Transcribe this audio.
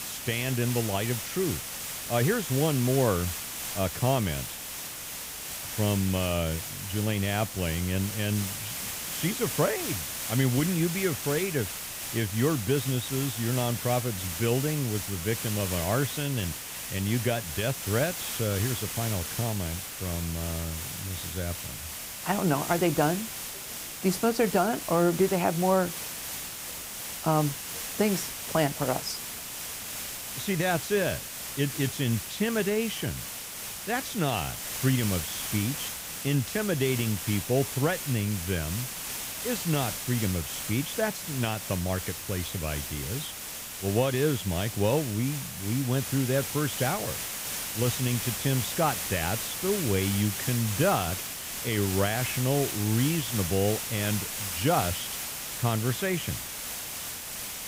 stand in the light of truth. Uh, here's one more uh, comment from uh, Jelaine Appling, and and she's afraid. I mean, wouldn't you be afraid if if your businesses, your nonprofits building was the victim of an arson and and you got death threats? Uh, here's a final comment from uh, Mrs. Appling. I don't know. Are they done? Do you suppose they're done or do they have more um, things planned for us? See, that's it. it. It's intimidation. That's not freedom of speech, intimidating people, threatening them is not freedom of speech that's not the marketplace of ideas well what is mike well we we went through that first hour listening to tim scott that's the way you conduct a rational reasonable and just conversation